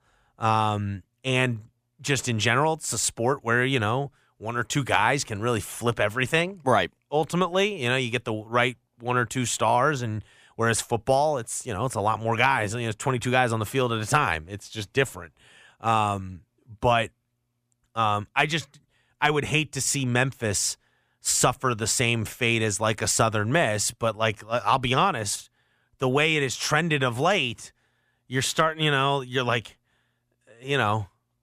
um, and just in general, it's a sport where you know one or two guys can really flip everything, right? Ultimately, you know, you get the right one or two stars, and whereas football, it's you know, it's a lot more guys, you know, twenty-two guys on the field at a time. It's just different, um, but um I just I would hate to see Memphis suffer the same fate as like a southern miss but like i'll be honest the way it has trended of late you're starting you know you're like you know